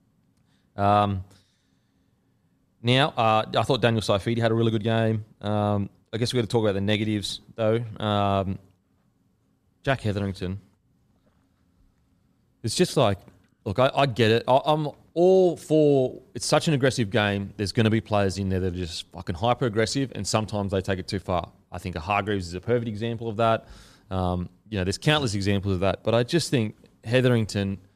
now, uh, I thought Daniel Saeed had a really good game. Um, I guess we got to talk about the negatives, though. Um. Jack Hetherington, it's just like, look, I, I get it. I, I'm all for. It's such an aggressive game. There's gonna be players in there that are just fucking hyper aggressive, and sometimes they take it too far. I think a Hargreaves is a perfect example of that. Um, you know, there's countless examples of that. But I just think Hetherington,